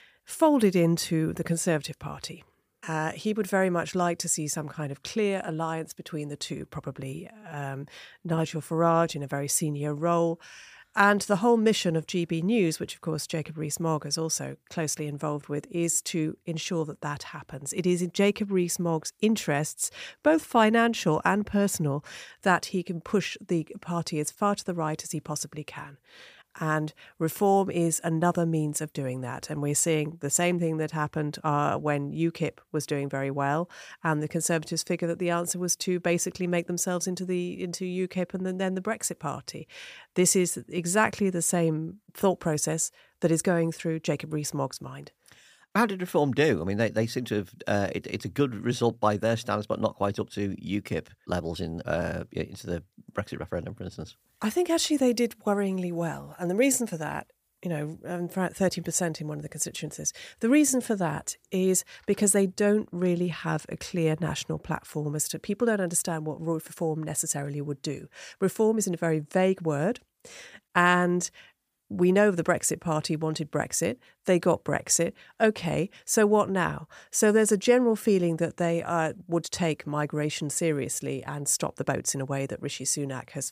folded into the Conservative Party. Uh, he would very much like to see some kind of clear alliance between the two, probably um, Nigel Farage in a very senior role, and the whole mission of GB News, which of course Jacob Rees Mogg is also closely involved with, is to ensure that that happens. It is in Jacob Rees Mogg's interests, both financial and personal, that he can push the party as far to the right as he possibly can. And reform is another means of doing that. And we're seeing the same thing that happened uh, when UKIP was doing very well. And the Conservatives figure that the answer was to basically make themselves into the into UKIP and then the Brexit Party. This is exactly the same thought process that is going through Jacob Rees Mogg's mind. How did reform do? I mean, they they seem to have uh, it's a good result by their standards, but not quite up to UKIP levels in uh, into the Brexit referendum, for instance. I think actually they did worryingly well, and the reason for that, you know, thirteen percent in one of the constituencies, the reason for that is because they don't really have a clear national platform as to people don't understand what reform necessarily would do. Reform is a very vague word, and we know the brexit party wanted brexit they got brexit okay so what now so there's a general feeling that they uh, would take migration seriously and stop the boats in a way that rishi sunak has